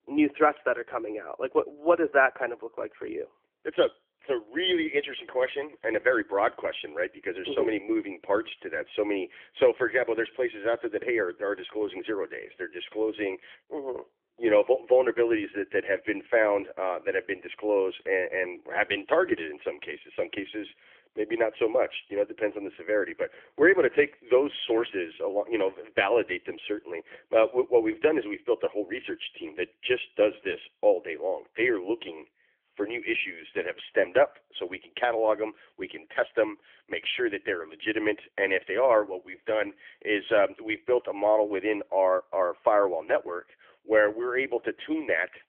new threats that are coming out like what what does that kind of look like for you it's a it's a really interesting question and a very broad question right because there's mm-hmm. so many moving parts to that so many so for example, there's places out there that hey are are disclosing zero days they're disclosing mm-hmm. you know vu- vulnerabilities that that have been found uh that have been disclosed and, and have been targeted in some cases some cases. Maybe not so much. You know, it depends on the severity. But we're able to take those sources, you know, validate them certainly. But what we've done is we've built a whole research team that just does this all day long. They are looking for new issues that have stemmed up so we can catalog them, we can test them, make sure that they're legitimate. And if they are, what we've done is we've built a model within our, our firewall network where we're able to tune that